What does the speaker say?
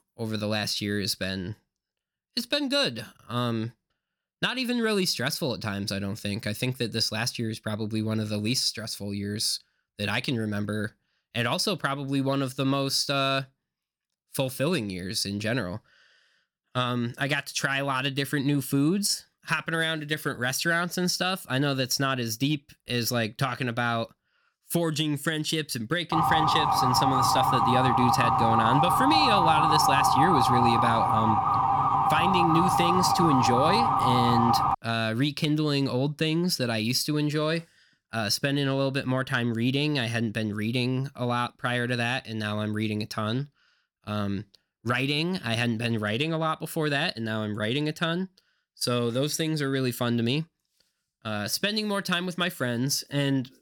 over the last year has been it's been good um not even really stressful at times i don't think i think that this last year is probably one of the least stressful years that i can remember and also probably one of the most uh, fulfilling years in general um, i got to try a lot of different new foods hopping around to different restaurants and stuff i know that's not as deep as like talking about forging friendships and breaking friendships and some of the stuff that the other dudes had going on but for me a lot of this last year was really about um, finding new things to enjoy and uh, rekindling old things that I used to enjoy uh, spending a little bit more time reading I hadn't been reading a lot prior to that and now I'm reading a ton um, writing I hadn't been writing a lot before that and now I'm writing a ton so those things are really fun to me uh, spending more time with my friends and